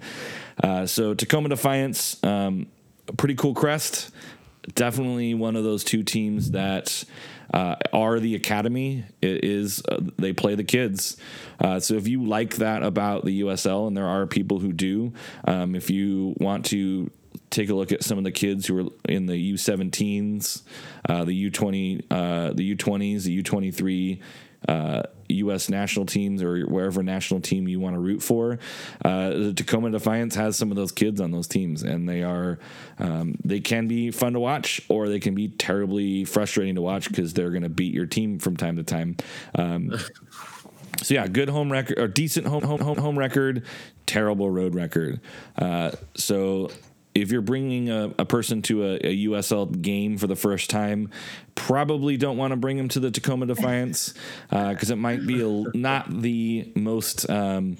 uh, so tacoma defiance um, pretty cool crest definitely one of those two teams that uh, are the academy It is uh, they play the kids uh, so if you like that about the usl and there are people who do um, if you want to Take a look at some of the kids who are in the U17s, uh, the, U-20, uh, the U20s, twenty, the U the U23 uh, U.S. national teams, or wherever national team you want to root for. Uh, the Tacoma Defiance has some of those kids on those teams, and they, are, um, they can be fun to watch or they can be terribly frustrating to watch because they're going to beat your team from time to time. Um, so, yeah, good home record or decent home record, terrible road record. Uh, so, if you're bringing a, a person to a, a USL game for the first time, probably don't want to bring him to the Tacoma Defiance because uh, it might be a, not the most um,